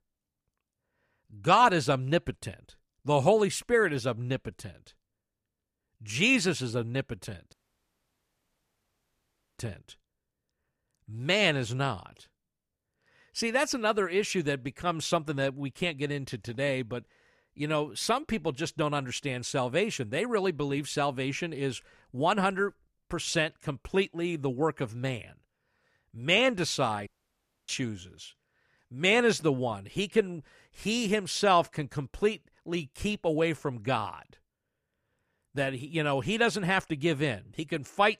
God is omnipotent. The holy spirit is omnipotent. Jesus is omnipotent. omnipotent. Man is not. See, that's another issue that becomes something that we can't get into today, but you know, some people just don't understand salvation. They really believe salvation is one hundred percent, completely the work of man. Man decides. chooses. Man is the one he can. He himself can completely keep away from God. That he, you know, he doesn't have to give in. He can